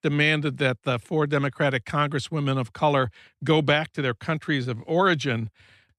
demanded that the four Democratic Congresswomen of color go back to their countries of origin.